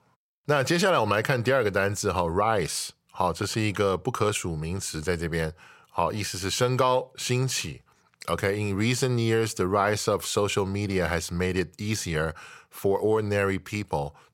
。那接下来我们来看第二个单字好 r i s e 好，这是一个不可数名词，在这边好，意思是升高、兴起。OK，In、okay, recent years, the rise of social media has made it easier for ordinary people